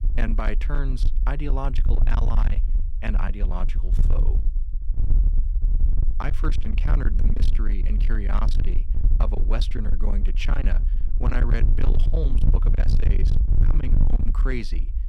and by turns ideological ally and ideological foe. I first encountered the mystery and curiosity of a Westerner going to China when I read Bill Holmes' book of essays, Coming Home Crazy